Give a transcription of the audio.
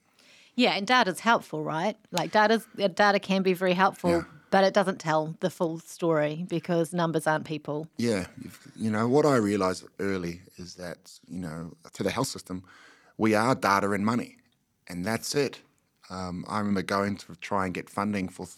Yeah, and data's helpful, right? Like data, data can be very helpful, yeah. but it doesn't tell the full story because numbers aren't people. Yeah, you know what I realised early is that you know to the health system, we are data and money, and that's it. Um, I remember going to try and get funding for